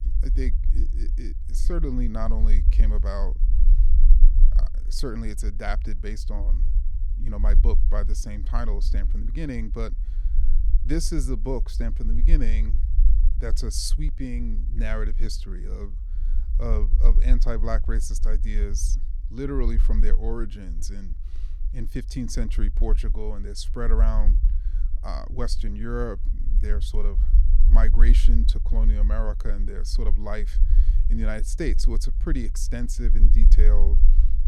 I think it, it, it certainly not only came about uh, certainly it's adapted based on you know my book by the same title Stamped from the beginning, but this is a book Stamped from the beginning, that's a sweeping narrative history of of, of anti-black racist ideas literally from their origins in in 15th century Portugal and they spread around uh, Western Europe, their sort of migration to colonial America and their sort of life in the United States. So it's a pretty extensive and detailed